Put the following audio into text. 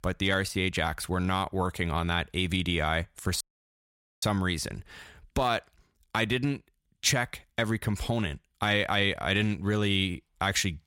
but the rca jacks were not working on that avdi for some reason but i didn't check every component I, I I didn't really actually